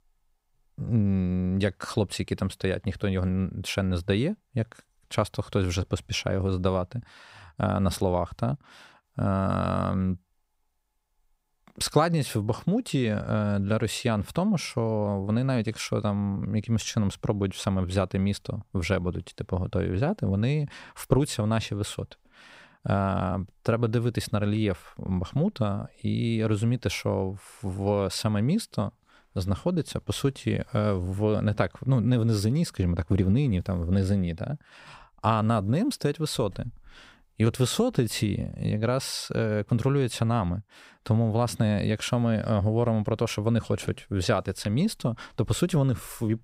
Як хлопці, які там стоять, ніхто його ще не здає. Як часто хтось вже поспішає його здавати на словах, так. Складність в Бахмуті для росіян в тому, що вони навіть якщо там якимось чином спробують саме взяти місто, вже будуть типу, готові взяти, вони впруться в наші висоти. Треба дивитись на рельєф Бахмута і розуміти, що в саме місто знаходиться, по суті в не, ну, не низині, скажімо так, в рівнині, там внизині, так? а над ним стоять висоти. І от висоти ці якраз контролюються нами. Тому, власне, якщо ми говоримо про те, що вони хочуть взяти це місто, то по суті вони